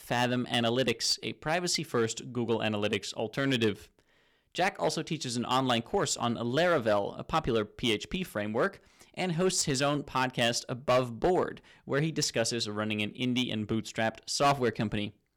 Fathom Analytics, a privacy-first Google Analytics alternative. Jack also teaches an online course on Laravel, a popular PHP framework, and hosts his own podcast, Above Board, where he discusses running an indie and bootstrapped software company.